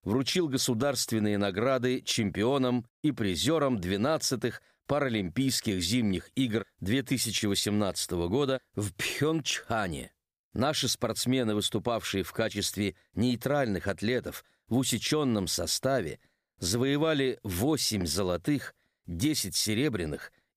вручил государственные награды чемпионам и призерам 12-х Паралимпийских зимних игр 2018 года в Пхенчхане. Наши спортсмены, выступавшие в качестве нейтральных атлетов в усеченном составе, завоевали 8 золотых, 10 серебряных